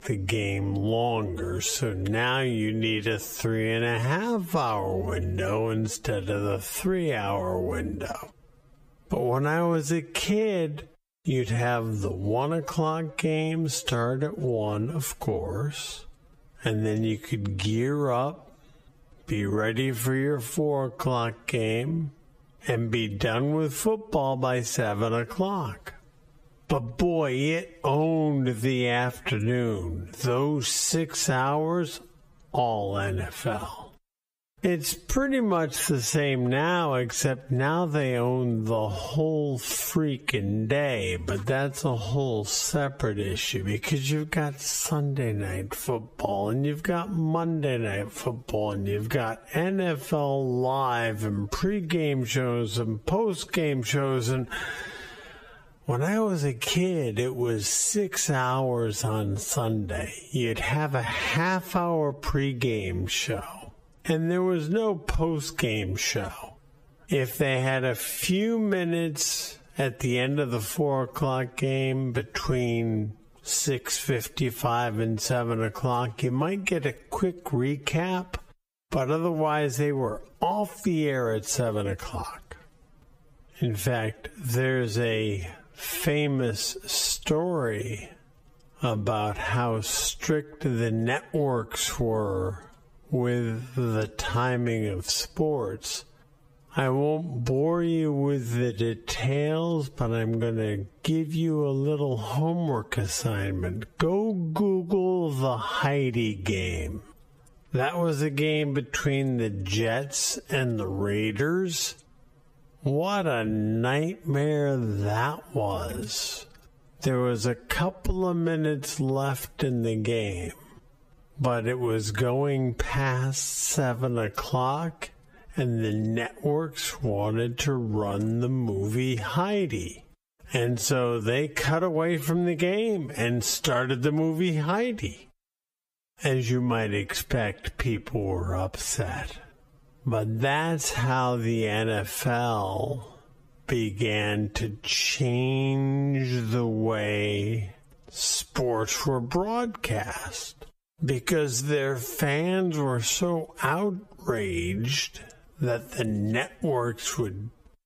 the game longer. So now you need a three and a half hour window instead of the three hour window. But when I was a kid, you'd have the one o'clock game start at one, of course. And then you could gear up, be ready for your four o'clock game and be done with football by 7 o'clock. but boy, it owned the afternoon. those six hours, all nfl. it's pretty much the same now, except now they own the whole freaking day. but that's a whole separate issue because you've got sunday night football and you've got monday night football and you've got nfl live and pregame shows and postgame shows. and when i was a kid, it was six hours on sunday. you'd have a half-hour pregame show. and there was no postgame show. if they had a few minutes at the end of the four o'clock game between 6:55 and seven o'clock, you might get a quick recap. But otherwise, they were off the air at 7 o'clock. In fact, there's a famous story about how strict the networks were with the timing of sports. I won't bore you with the details, but I'm going to give you a little homework assignment. Go Google the Heidi game. That was a game between the Jets and the Raiders. What a nightmare that was! There was a couple of minutes left in the game, but it was going past 7 o'clock, and the networks wanted to run the movie Heidi. And so they cut away from the game and started the movie Heidi. As you might expect, people were upset. But that's how the NFL began to change the way sports were broadcast. Because their fans were so outraged that the networks would